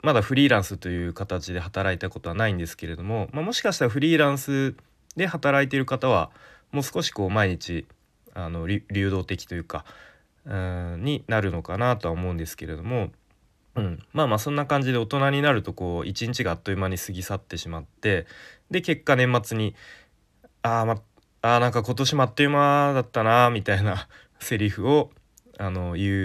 まだフリーランスという形で働いたことはないんですけれども、まあ、もしかしたらフリーランスで働いている方はもう少しこう毎日あの流動的というかうになるのかなとは思うんですけれども、うん、まあまあそんな感じで大人になると一日があっという間に過ぎ去ってしまってで結果年末に「あ、まあなんか今年もあっという間だったな」みたいなセリフをあの言